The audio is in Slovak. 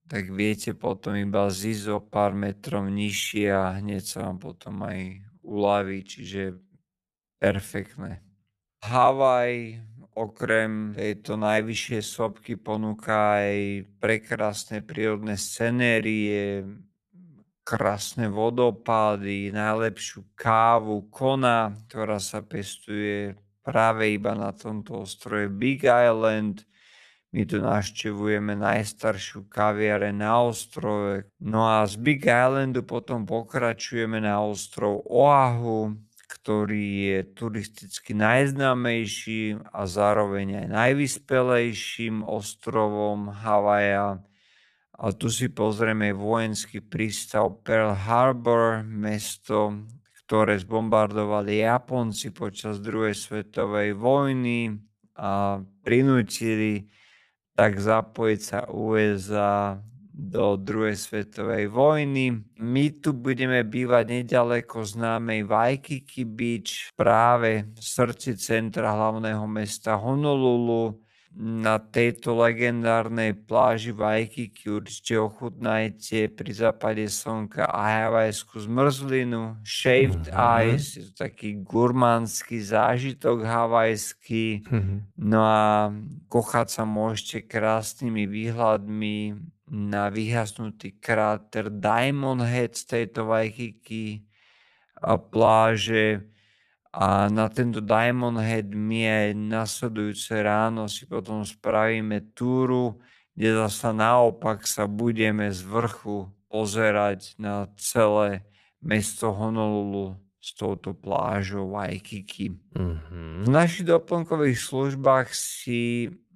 tak viete potom iba zísť o pár metrov nižšie a hneď sa vám potom aj uľavi, Čiže Perfektné. Havaj, okrem tejto najvyššej sopky, ponúka aj prekrásne prírodné scenérie, krásne vodopády, najlepšiu kávu, kona, ktorá sa pestuje práve iba na tomto ostrove Big Island. My tu naštevujeme najstaršiu kaviare na ostrove. No a z Big Islandu potom pokračujeme na ostrov Oahu, ktorý je turisticky najznámejší a zároveň aj najvyspelejším ostrovom Havaja. A tu si pozrieme vojenský prístav Pearl Harbor, mesto, ktoré zbombardovali Japonci počas druhej svetovej vojny a prinútili tak zapojiť sa USA do druhej svetovej vojny. My tu budeme bývať nedaleko známej Waikiki Beach, práve v srdci centra hlavného mesta Honolulu. Na tejto legendárnej pláži Waikiki určite ochutnajte pri zapade slnka a Havajskú zmrzlinu. Shaved uh-huh. ice je to taký gurmánsky zážitok hawajský. Uh-huh. No a kochať sa môžete krásnymi výhľadmi na vyhasnutý kráter Diamond Head z tejto Waikiki pláže. A na tento Diamond Head my aj nasledujúce ráno si potom spravíme túru, kde zase naopak sa budeme z vrchu pozerať na celé mesto Honolulu s touto plážou Waikiki. Uh-huh. V našich doplnkových službách si